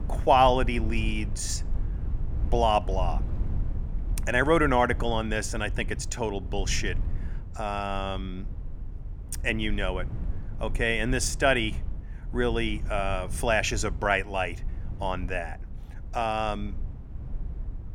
quality leads blah blah. And I wrote an article on this and I think it's total bullshit. Um and you know it. Okay? And this study really uh flashes a bright light on that. Um